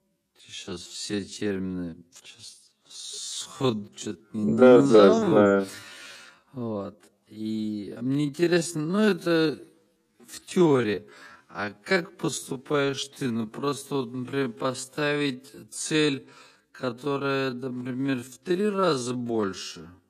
сейчас все термины сейчас сходу что-то не да, назову. да, знаю. Вот, и мне интересно, ну, это в теории. А как поступаешь ты? Ну, просто вот, например, поставить цель, которая, например, в три раза больше.